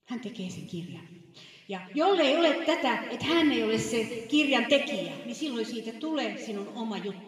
Hän tekee sen kirjan. Ja jolle ei ole tätä, että hän ei ole se kirjan tekijä, niin silloin siitä tulee sinun oma